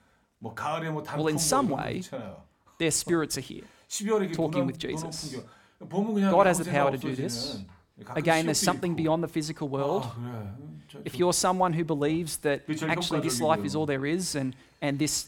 Well, in some way, their spirits are here, talking with Jesus. God has the power to do this. Again, there's something beyond the physical world. If you're someone who believes that actually this life is all there is and, and this,